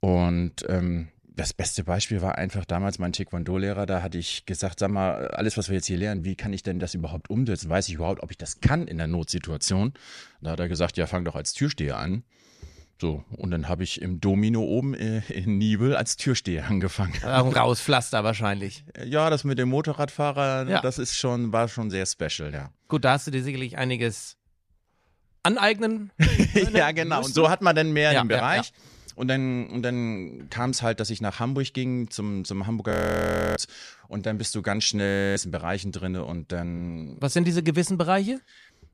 Und... Ähm, das beste Beispiel war einfach damals mein Taekwondo-Lehrer. Da hatte ich gesagt, sag mal, alles was wir jetzt hier lernen, wie kann ich denn das überhaupt umsetzen? Weiß ich überhaupt, ob ich das kann in der Notsituation? Da hat er gesagt, ja, fang doch als Türsteher an. So und dann habe ich im Domino oben in Niebel als Türsteher angefangen. Rauspflaster wahrscheinlich. Ja, das mit dem Motorradfahrer, ja. das ist schon war schon sehr special. Ja. Gut, da hast du dir sicherlich einiges aneignen. ja, genau. Musste. Und so hat man dann mehr im ja, Bereich. Ja, ja. Und dann, und dann kam es halt, dass ich nach Hamburg ging zum zum Hamburger Personenschutz und dann bist du ganz schnell gewissen Bereichen drin und dann Was sind diese gewissen Bereiche?